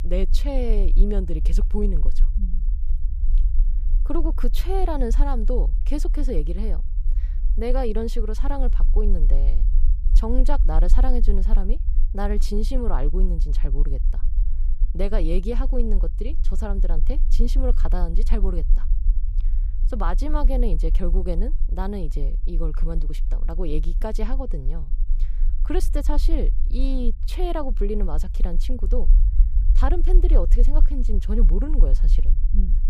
내 최애 이면들이 계속 보이는 거죠. 음. 그리고 그 최애라는 사람도 계속해서 얘기를 해요. 내가 이런 식으로 사랑을 받고 있는데 정작 나를 사랑해주는 사람이 나를 진심으로 알고 있는진 잘 모르겠다. 내가 얘기하고 있는 것들이 저 사람들한테 진심으로 가닿은지 잘 모르겠다. 그래서 마지막에는 이제 결국에는 나는 이제 이걸 그만두고 싶다. 라고 얘기까지 하거든요. 그랬을 때 사실 이 최애라고 불리는 마사키라는 친구도 다른 팬들이 어떻게 생각했는지는 전혀 모르는 거예요. 사실은. 음.